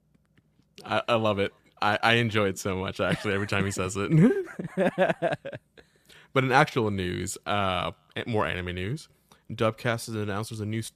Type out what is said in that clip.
I, I love it. I, I enjoy it so much actually every time he says it. but in actual news, uh more anime news, Dubcast is announcers a new